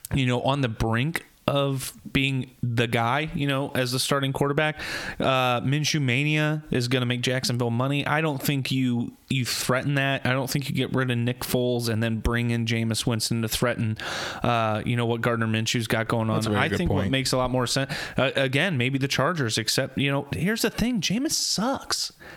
you know, on the brink of being the guy, you know, as the starting quarterback. Uh, Minshew Mania is going to make Jacksonville money. I don't think you you threaten that. I don't think you get rid of Nick Foles and then bring in Jameis Winston to threaten. Uh, you know what Gardner Minshew's got going on. Really I think point. what makes a lot more sense. Uh, again, maybe the Chargers. Except you know, here's the thing: Jameis sucks.